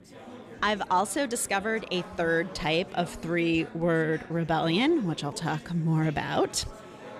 I've also discovered a third type of three word rebellion, which I'll talk more about.